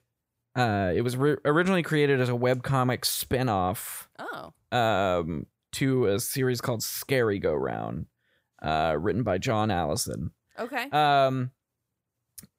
uh, it was re- originally created as a webcomic spin-off oh. um, to a series called scary go round uh, written by john allison okay Um,